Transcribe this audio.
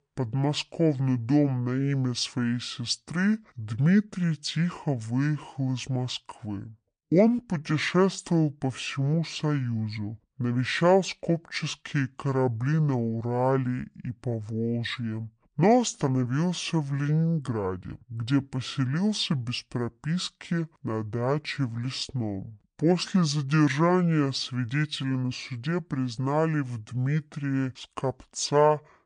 подмосковный дом на имя своей сестры, Дмитрий тихо выехал из Москвы. Он путешествовал по всему Союзу, навещал скопческие корабли на Урале и по Волжье, но остановился в Ленинграде, где поселился без прописки на даче в Лесном. После задержания свидетели на суде признали в Дмитрии скопца